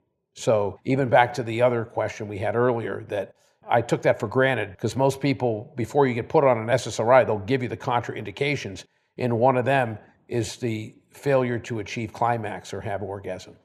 So, even back to the other question we had earlier, that I took that for granted because most people, before you get put on an SSRI, they'll give you the contraindications. And one of them is the failure to achieve climax or have orgasm.